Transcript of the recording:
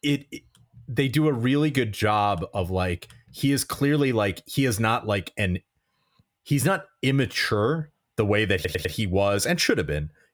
it, it they do a really good job of like he is clearly like he is not like an he's not immature the way that he was and should have been